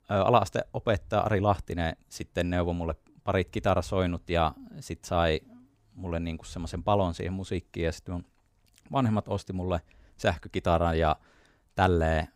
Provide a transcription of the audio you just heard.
ala-aste Ari Lahtinen sitten neuvoi mulle parit kitarasoinut ja sitten sai mulle niin kuin semmoisen palon siihen musiikkiin ja sitten mun vanhemmat osti mulle sähkökitaran ja tälleen.